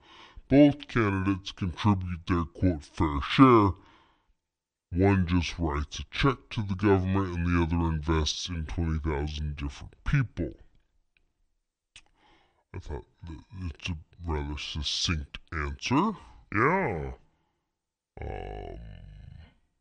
both candidates contribute their quote, fair share one just writes a check to the government and the other invests in 20000 different people i thought that it's a rather succinct answer yeah um